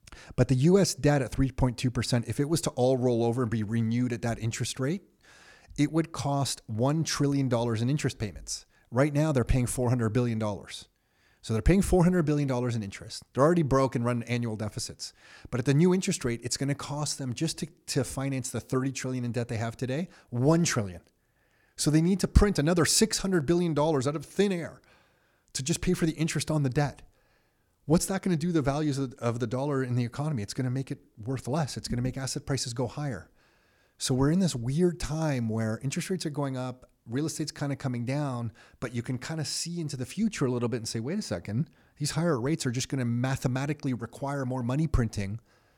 but the. US debt at 3.2 percent if it was to all roll over and be renewed at that interest rate, it would cost one trillion dollars in interest payments. Right now they're paying 400 billion dollars. so they're paying 400 billion dollars in interest. they're already broke and run annual deficits. but at the new interest rate it's going to cost them just to, to finance the 30 trillion in debt they have today one trillion. So, they need to print another $600 billion out of thin air to just pay for the interest on the debt. What's that going to do to the values of the, of the dollar in the economy? It's going to make it worth less. It's going to make asset prices go higher. So, we're in this weird time where interest rates are going up, real estate's kind of coming down, but you can kind of see into the future a little bit and say, wait a second, these higher rates are just going to mathematically require more money printing.